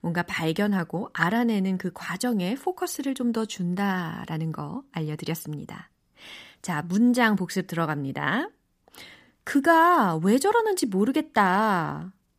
발견하고 알아내는 그 과정에 포커스를 좀더 준다라는 거 알려드렸습니다. 자 문장 복습 들어갑니다. 그가 왜 저러는지